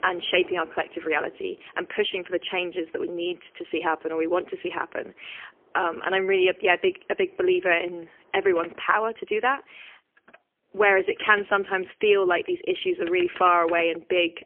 and shaping our collective reality and pushing for the changes that we need to see happen or we want to see happen. Um, and I'm really, a, yeah, big a big believer in everyone's power to do that whereas it can sometimes feel like these issues are really far away and big